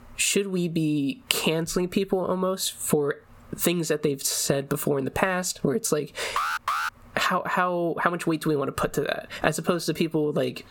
should we be canceling people almost for things that they've said before in the past where it's like how how how much weight do we want to put to that? As opposed to people like